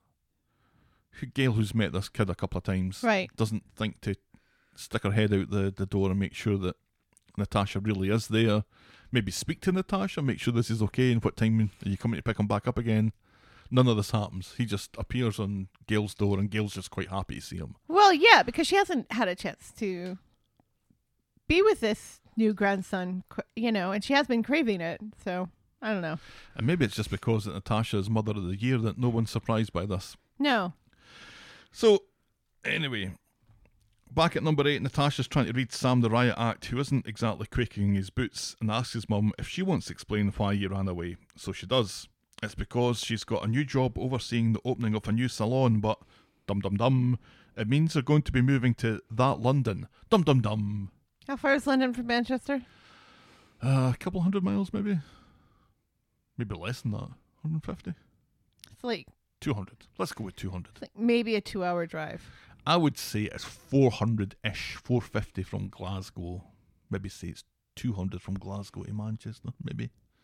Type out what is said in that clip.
Gail, Gail who's met this kid a couple of times. Right. Doesn't think to stick her head out the the door and make sure that Natasha really is there. Maybe speak to Natasha, make sure this is okay and what time are you coming to pick him back up again? None of this happens. He just appears on Gail's door, and Gail's just quite happy to see him. Well, yeah, because she hasn't had a chance to be with this new grandson, you know, and she has been craving it. So, I don't know. And maybe it's just because Natasha is Mother of the Year that no one's surprised by this. No. So, anyway, back at number eight, Natasha's trying to read Sam the Riot act, who isn't exactly quaking his boots, and asks his mum if she wants to explain why he ran away. So she does. It's because she's got a new job overseeing the opening of a new salon, but dum, dum, dum, it means they're going to be moving to that London. Dum, dum, dum. How far is London from Manchester? Uh, a couple hundred miles, maybe. Maybe less than that. 150. It's like 200. Let's go with 200. Like maybe a two hour drive. I would say it's 400 ish, 450 from Glasgow. Maybe say it's 200 from Glasgow to Manchester, maybe.